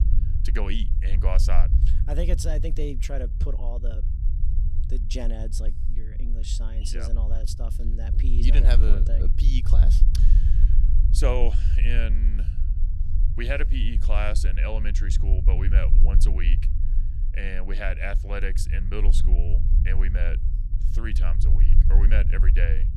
to go eat and go outside. I think it's, I think they try to put all the, the gen eds like your english sciences yeah. and all that stuff and that piece you that didn't have a, a pe class so in we had a pe class in elementary school but we met once a week and we had athletics in middle school and we met three times a week or we met every day